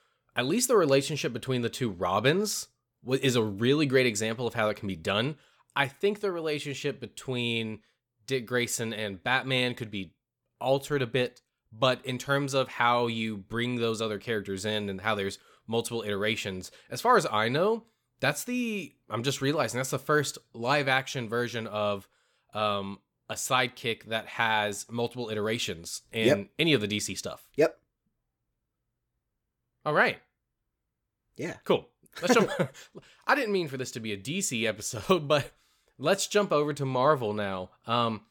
at least the relationship between the two Robins w- is a really great example of how that can be done. I think the relationship between Dick Grayson and Batman could be altered a bit but in terms of how you bring those other characters in and how there's multiple iterations as far as i know that's the i'm just realizing that's the first live action version of um, a sidekick that has multiple iterations in yep. any of the dc stuff yep all right yeah cool let's jump- i didn't mean for this to be a dc episode but let's jump over to marvel now um,